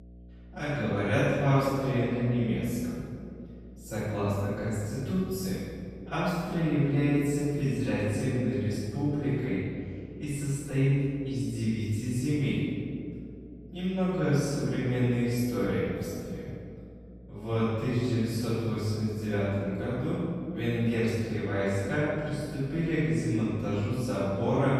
а говорят в Австрии на немецком. Согласно Конституции, Австрия является федеративной республикой и состоит из девяти земель. Немного современной истории Австрии. В 1989 году венгерские войска приступили к демонтажу забора